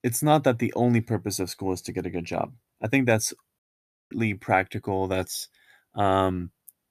it's not that the only purpose of school is to get a good job I think that's overtly practical. That's um,